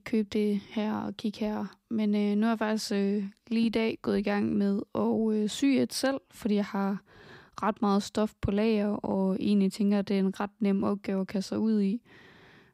købe det her og kigge her. Men øh, nu er jeg faktisk øh, lige i dag gået i gang med at sy et selv, fordi jeg har ret meget stof på lager, og egentlig tænker, at det er en ret nem opgave at kaste sig ud i.